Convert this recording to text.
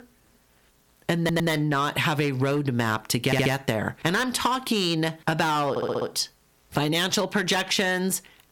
and then not have a roadmap to get there. And I'm talking about financial projections,